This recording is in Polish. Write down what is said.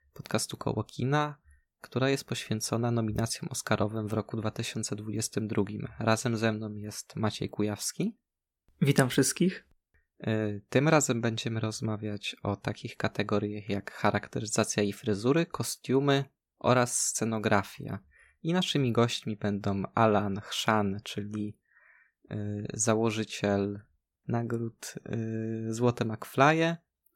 podcastu Koło Kina, która jest poświęcona nominacjom oscarowym w roku 2022. Razem ze mną jest Maciej Kujawski. Witam wszystkich. Tym razem będziemy rozmawiać o takich kategoriach jak charakteryzacja i fryzury, kostiumy, oraz scenografia i naszymi gośćmi będą Alan Chrzan, czyli y, założyciel nagród y, Złote McFlye